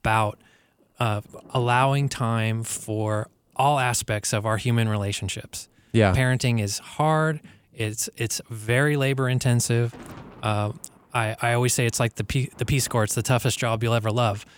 uh, allowing time for all aspects of our human relationships. Yeah, parenting is hard. It's it's very labor intensive. Uh, I I always say it's like the, P, the peace corps. It's the toughest job you'll ever love.